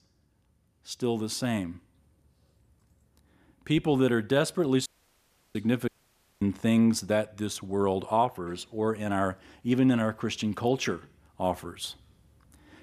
still the same. People that are desperately significance in things that this world offers or in our even in our Christian culture offers.